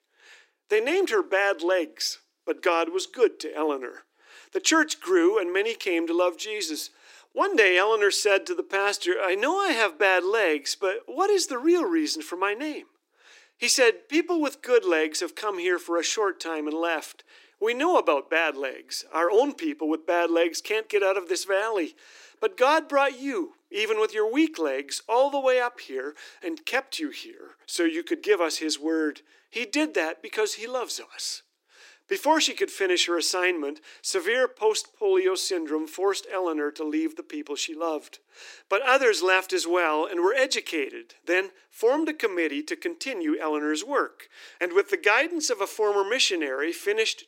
They named her Bad Legs, but God was good to Eleanor. The church grew, and many came to love Jesus. One day Eleanor said to the pastor, I know I have bad legs, but what is the real reason for my name? He said, People with good legs have come here for a short time and left. We know about bad legs. Our own people with bad legs can't get out of this valley. But God brought you, even with your weak legs, all the way up here and kept you here so you could give us His word. He did that because He loves us. Before she could finish her assignment, severe post polio syndrome forced Eleanor to leave the people she loved. But others left as well and were educated, then formed a committee to continue Eleanor's work, and with the guidance of a former missionary, finished